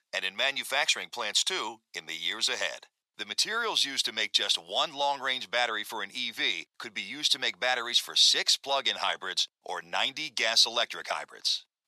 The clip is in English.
and in manufacturing plants too, in the years ahead. The materials used to make just one long range battery for an EV could be used to make batteries for six plug in hybrids or 90 gas electric hybrids